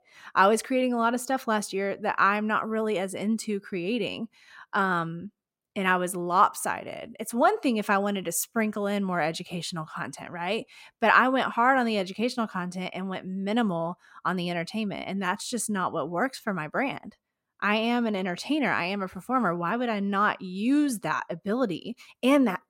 I was creating a lot of stuff last year that I'm not really as into creating. Um, and I was lopsided. It's one thing if I wanted to sprinkle in more educational content, right? But I went hard on the educational content and went minimal on the entertainment. And that's just not what works for my brand. I am an entertainer, I am a performer. Why would I not use that ability and that